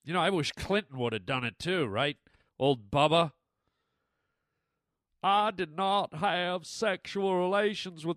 You know, I wish Clinton would have done it too, right? Old Bubba. I did not have sexual relations